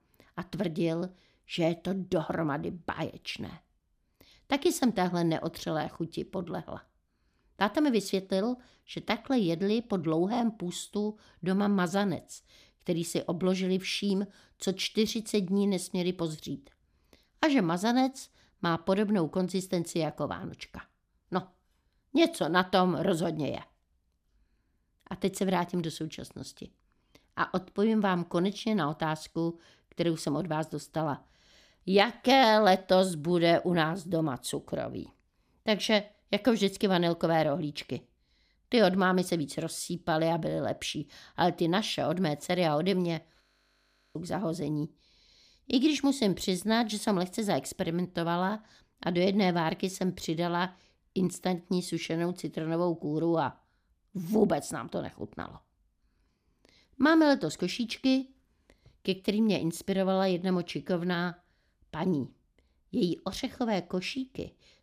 A tvrdil, že je to dohromady báječné. Taky jsem tahle neotřelé chuti podlehla. Táta mi vysvětlil, že takhle jedli po dlouhém půstu doma mazanec, který si obložili vším, co 40 dní nesměli pozřít. A že mazanec má podobnou konzistenci jako Vánočka. No, něco na tom rozhodně je. A teď se vrátím do současnosti a odpovím vám konečně na otázku, kterou jsem od vás dostala jaké letos bude u nás doma cukrový. Takže jako vždycky vanilkové rohlíčky. Ty od mámy se víc rozsípaly a byly lepší, ale ty naše od mé dcery a ode mě nejsou k zahození. I když musím přiznat, že jsem lehce zaexperimentovala a do jedné várky jsem přidala instantní sušenou citronovou kůru a vůbec nám to nechutnalo. Máme letos košíčky, ke kterým mě inspirovala jedna močikovná paní. Její ořechové košíky